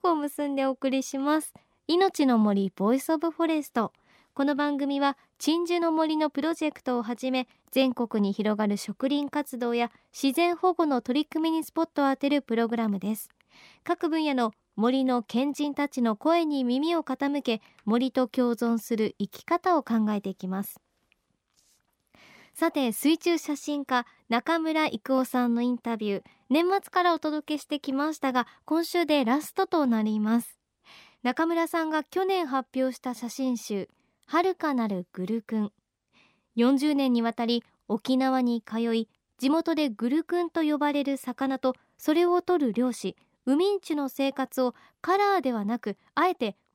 を結んでお送りします命のちの森ボイスオブフォレストこの番組は珍珠の森のプロジェクトをはじめ全国に広がる植林活動や自然保護の取り組みにスポットを当てるプログラムです各分野の森の県人たちの声に耳を傾け森と共存する生き方を考えていきますさて水中写真家中村育夫さんのインタビュー年末からお届けしてきましたが今週でラストとなります中村さんが去年発表した写真集遥かなるグルクン40年にわたり沖縄に通い地元でグルクンと呼ばれる魚とそれを取る漁師ウミンチュの生活をカラーではなくあえて